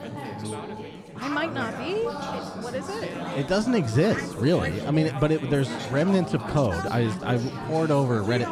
I might not be. What is it? It doesn't exist, really. I mean, but it, there's remnants of code. I just, I poured over Reddit